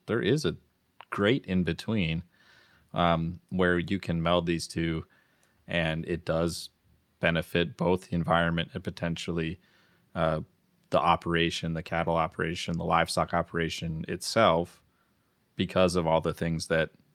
there is a great in between um, where you can meld these two and it does benefit both the environment and potentially uh, the operation the cattle operation the livestock operation itself because of all the things that